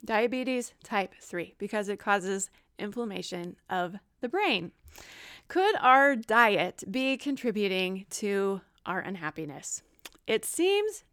Diabetes type 3 because it causes inflammation of the brain. Could our diet be contributing to our unhappiness? It seems